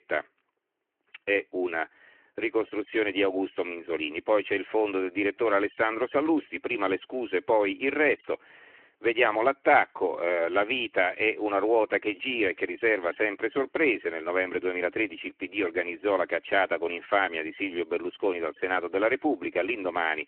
è una ricostruzione di Augusto Minzolini. Poi c'è il fondo del direttore Alessandro Sallusti: prima le scuse, poi il resto. Vediamo l'attacco. La vita è una ruota che gira e che riserva sempre sorprese. Nel novembre 2013 il PD organizzò la cacciata con infamia di Silvio Berlusconi dal Senato della Repubblica. L'indomani